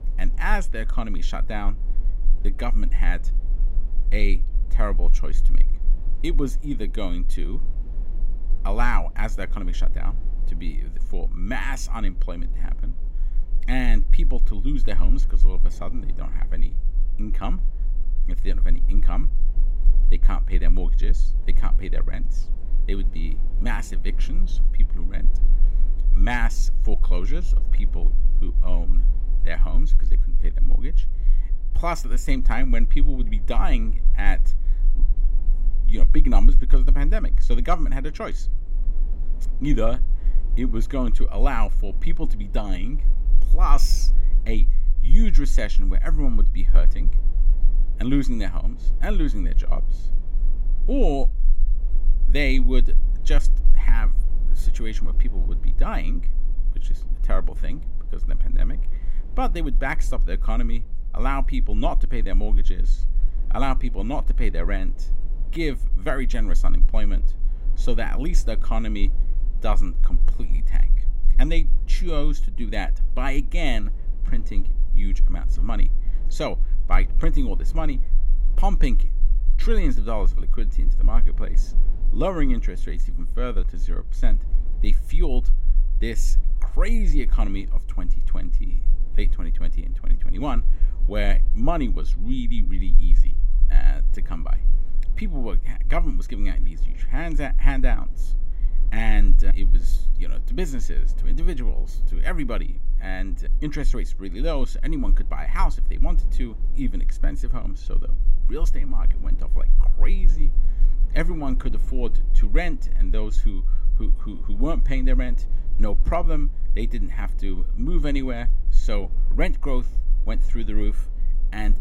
and as the economy shut down the government had a terrible choice to make it was either going to allow as the economy shut down to be for mass unemployment to happen and people to lose their homes because all of a sudden they don't have any Income. If they don't have any income, they can't pay their mortgages. They can't pay their rents. There would be mass evictions of people who rent, mass foreclosures of people who own their homes because they couldn't pay their mortgage. Plus, at the same time, when people would be dying at you know big numbers because of the pandemic, so the government had a choice. Either it was going to allow for people to be dying, plus a Huge recession where everyone would be hurting and losing their homes and losing their jobs, or they would just have the situation where people would be dying, which is a terrible thing because of the pandemic. But they would backstop the economy, allow people not to pay their mortgages, allow people not to pay their rent, give very generous unemployment so that at least the economy doesn't completely tank. And they chose to do that by again printing. Huge amounts of money. So, by printing all this money, pumping trillions of dollars of liquidity into the marketplace, lowering interest rates even further to 0%, they fueled this crazy economy of 2020, late 2020 and 2021, where money was really, really easy uh, to come by. People were, government was giving out these huge hands handouts and it was, you know, to businesses, to individuals, to everybody, and interest rates were really low, so anyone could buy a house if they wanted to, even expensive homes, so the real estate market went off like crazy. everyone could afford to rent, and those who, who, who, who weren't paying their rent, no problem, they didn't have to move anywhere. so rent growth went through the roof, and